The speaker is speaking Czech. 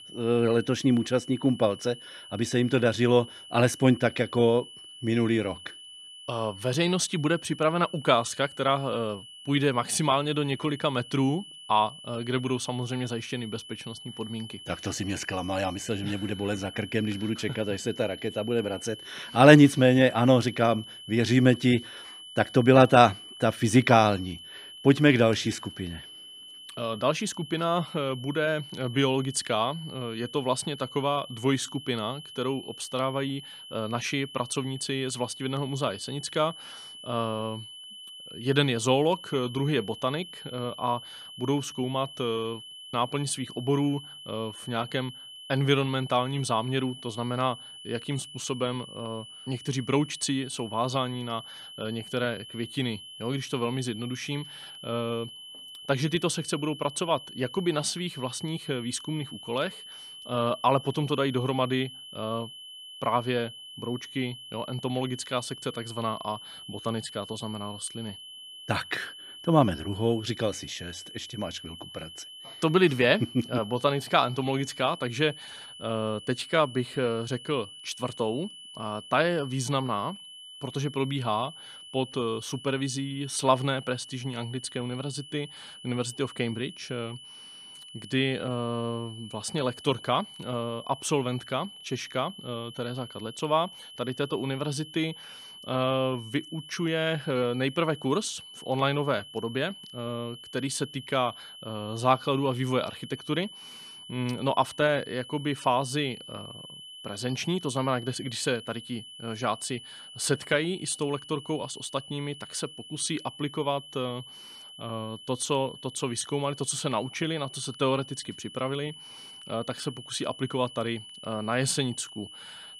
letošním účastníkům palce, aby se jim to dařilo alespoň tak, jako minulý rok. V veřejnosti bude připravena ukázka, která půjde maximálně do několika metrů a kde budou samozřejmě zajištěny bezpečnostní podmínky. Tak to si mě zklamal. Já myslím, že mě bude bolet za krkem, když budu čekat, až se ta raketa bude vracet. Ale nicméně, ano, říkám, věříme ti. Tak to byla ta ta fyzikální. Pojďme k další skupině. Další skupina bude biologická. Je to vlastně taková dvojskupina, kterou obstarávají naši pracovníci z vlastivědného muzea Jesenická. Jeden je zoolog, druhý je botanik a budou zkoumat náplň svých oborů v nějakém environmentálním záměru, to znamená, jakým způsobem uh, někteří broučci jsou vázáni na uh, některé květiny, jo, když to velmi zjednoduším. Uh, takže tyto sekce budou pracovat jakoby na svých vlastních výzkumných úkolech, uh, ale potom to dají dohromady uh, právě broučky, jo, entomologická sekce takzvaná a botanická, to znamená rostliny. Tak. To máme druhou, říkal jsi šest, ještě máš velkou práci. To byly dvě, botanická a entomologická, takže teďka bych řekl čtvrtou. A ta je významná, protože probíhá pod supervizí slavné prestižní anglické univerzity, University of Cambridge. Kdy uh, vlastně lektorka, uh, absolventka Češka uh, Teresa Kadlecová tady této univerzity uh, vyučuje uh, nejprve kurz v onlineové podobě, uh, který se týká uh, základů a vývoje architektury. Mm, no a v té jakoby fázi uh, prezenční, to znamená, kde, když se tady ti žáci setkají i s tou lektorkou a s ostatními, tak se pokusí aplikovat. Uh, to, co, to, co vyskoumali, to, co se naučili, na co se teoreticky připravili, tak se pokusí aplikovat tady na Jesenicku.